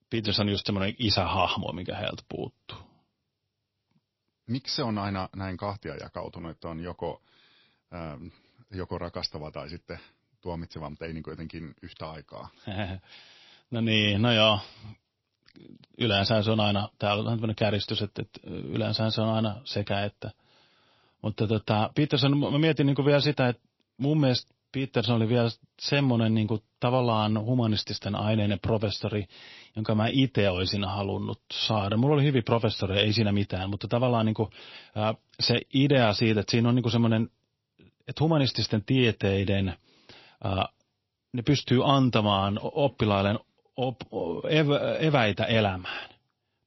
on just semmoinen isähahmo, mikä heiltä puuttuu. Miksi se on aina näin kahtia jakautunut, että on joko, ähm, joko rakastava tai sitten tuomitseva, mutta ei niin jotenkin yhtä aikaa? no niin, no joo. Yleensä se on aina, täällä on vähän tämmöinen käristys, että, että yleensä se on aina sekä että mutta tota, Peterson, mä mietin niin kuin vielä sitä, että mun mielestä Peterson oli vielä semmoinen niin tavallaan humanististen aineinen professori, jonka mä itse halunnut saada. Mulla oli hyvin professori, ei siinä mitään, mutta tavallaan niin kuin se idea siitä, että siinä on niin kuin semmonen, että humanististen tieteiden, ne pystyy antamaan oppilaille eväitä elämään.